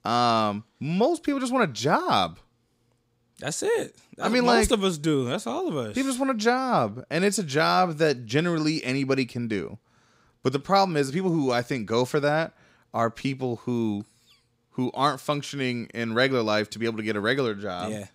Um, most people just want a job. That's it. That's I mean most like, of us do. that's all of us. people just want a job and it's a job that generally anybody can do. But the problem is, people who I think go for that are people who, who aren't functioning in regular life to be able to get a regular job.